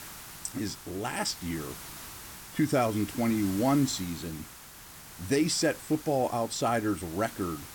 is last year, 2021 season, they set football outsiders record